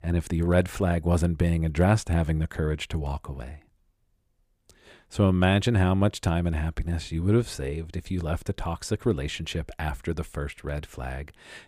and if the red flag wasn't being addressed having the courage to walk away. so imagine how much time and happiness you would have saved if you left a toxic relationship after the first red flag